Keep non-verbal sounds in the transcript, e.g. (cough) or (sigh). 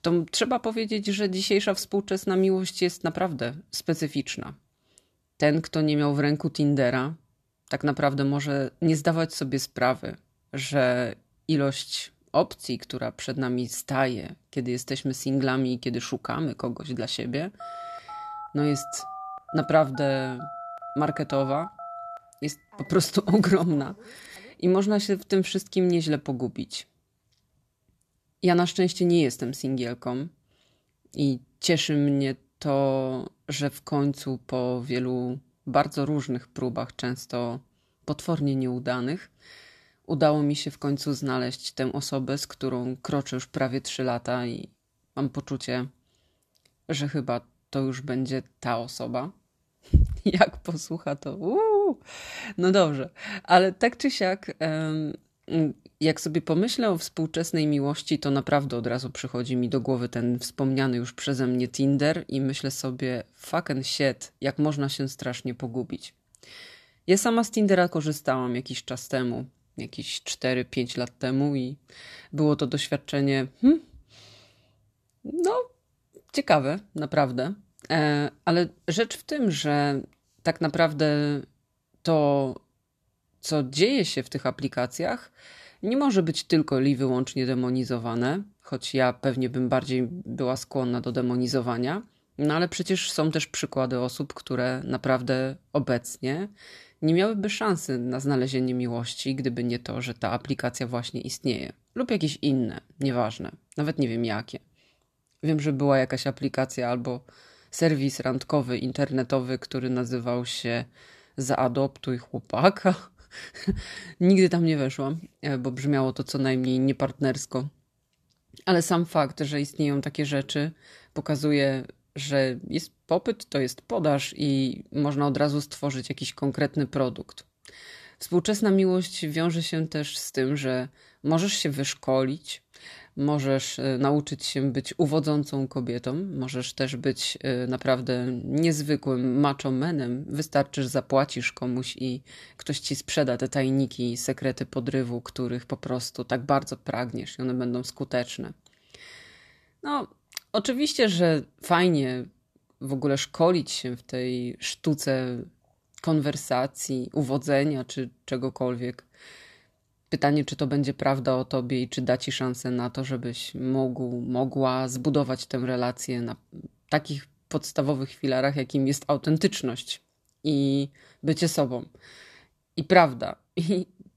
To trzeba powiedzieć, że dzisiejsza współczesna miłość jest naprawdę specyficzna. Ten, kto nie miał w ręku Tindera, tak naprawdę może nie zdawać sobie sprawy, że ilość opcji, która przed nami staje, kiedy jesteśmy singlami i kiedy szukamy kogoś dla siebie, no jest naprawdę marketowa, jest po prostu ogromna i można się w tym wszystkim nieźle pogubić. Ja na szczęście nie jestem singielką i cieszy mnie to. Że w końcu po wielu bardzo różnych próbach, często potwornie nieudanych, udało mi się w końcu znaleźć tę osobę, z którą kroczę już prawie 3 lata, i mam poczucie, że chyba to już będzie ta osoba. (grym) Jak posłucha, to. Uuu. No dobrze, ale tak czy siak. Um, jak sobie pomyślę o współczesnej miłości, to naprawdę od razu przychodzi mi do głowy ten wspomniany już przeze mnie Tinder i myślę sobie, fucking shit, jak można się strasznie pogubić. Ja sama z Tinder'a korzystałam jakiś czas temu, jakieś 4-5 lat temu i było to doświadczenie, hmm, No, ciekawe, naprawdę, ale rzecz w tym, że tak naprawdę to, co dzieje się w tych aplikacjach, nie może być tylko i wyłącznie demonizowane, choć ja pewnie bym bardziej była skłonna do demonizowania, no ale przecież są też przykłady osób, które naprawdę obecnie nie miałyby szansy na znalezienie miłości, gdyby nie to, że ta aplikacja właśnie istnieje, lub jakieś inne, nieważne, nawet nie wiem jakie. Wiem, że była jakaś aplikacja albo serwis randkowy internetowy, który nazywał się Zaadoptuj chłopaka. Nigdy tam nie weszłam, bo brzmiało to co najmniej niepartnersko. Ale sam fakt, że istnieją takie rzeczy, pokazuje, że jest popyt, to jest podaż i można od razu stworzyć jakiś konkretny produkt. Współczesna miłość wiąże się też z tym, że możesz się wyszkolić. Możesz nauczyć się być uwodzącą kobietą, możesz też być naprawdę niezwykłym menem. Wystarczy, że zapłacisz komuś i ktoś ci sprzeda te tajniki, sekrety podrywu, których po prostu tak bardzo pragniesz i one będą skuteczne. No, oczywiście, że fajnie w ogóle szkolić się w tej sztuce konwersacji, uwodzenia czy czegokolwiek. Pytanie, czy to będzie prawda o tobie i czy da ci szansę na to, żebyś mógł, mogła zbudować tę relację na takich podstawowych filarach, jakim jest autentyczność i bycie sobą. I prawda. I